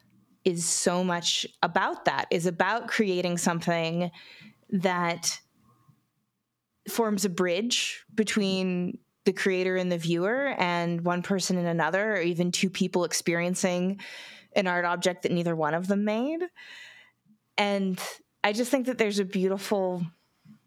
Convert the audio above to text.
is so much about that is about creating something that forms a bridge between the creator and the viewer and one person and another or even two people experiencing an art object that neither one of them made and i just think that there's a beautiful